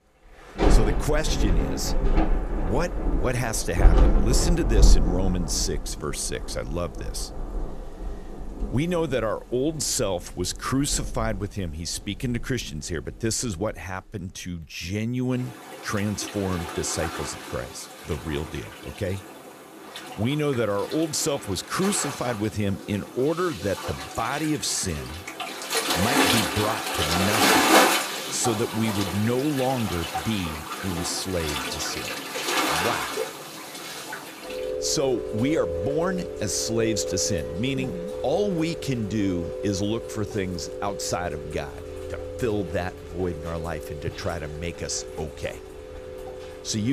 So the question is, what, what has to happen? Listen to this in Romans 6, verse 6. I love this. We know that our old self was crucified with him. He's speaking to Christians here, but this is what happened to genuine, transformed disciples of Christ, the real deal, okay? We know that our old self was crucified with him in order that the body of sin might be brought to nothing so that we would no longer be enslaved to sin. Wow. So, we are born as slaves to sin, meaning mm-hmm. all we can do is look for things outside of God to fill that void in our life and to try to make us okay. So,